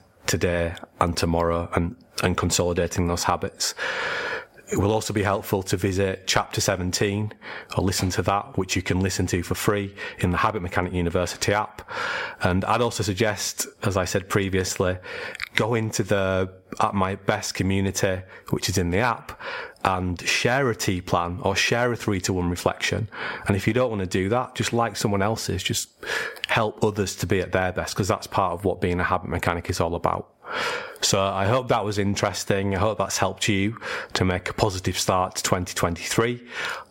today and tomorrow, and and consolidating those habits. It will also be helpful to visit chapter seventeen or listen to that, which you can listen to for free in the Habit Mechanic University app. And I'd also suggest, as I said previously, go into the at my best community, which is in the app, and share a tea plan or share a three to one reflection. And if you don't want to do that, just like someone else's, just help others to be at their best, because that's part of what being a habit mechanic is all about so i hope that was interesting i hope that's helped you to make a positive start to